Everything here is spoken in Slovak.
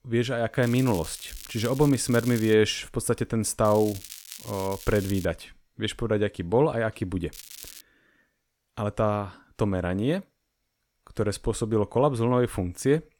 vieš aj, aká je minulosť. Čiže obomi smermi vieš v podstate ten stav o, predvídať. Vieš povedať, aký bol a aký bude. Ale tá, to meranie, ktoré spôsobilo kolaps vlnovej funkcie,